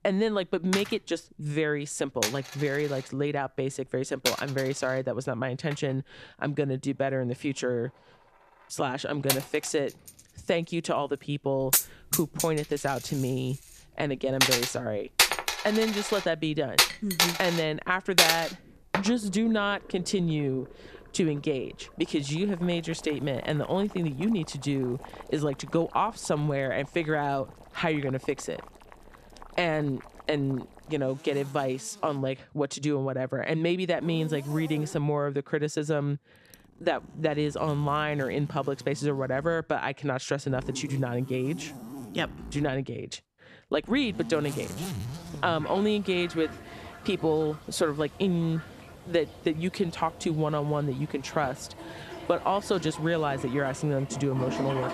and then like but make it just very simple like very like laid out basic very simple i'm very sorry that was not my intention i'm going to do better in the future slash i'm going to fix it thank you to all the people who pointed this out to me and again i'm very sorry and then just let that be done mm-hmm. and then after that just do not continue to engage because you have made your statement and the only thing that you need to do is like to go off somewhere and figure out how you're going to fix it and and you know get advice on like what to do and whatever and maybe that means like reading some more of the criticism that that is online or in public spaces or whatever but i cannot stress enough that you do not engage yep do not engage like read but don't engage um only engage with people sort of like in that that you can talk to one-on-one that you can trust but also just realize that you're asking them to do emotional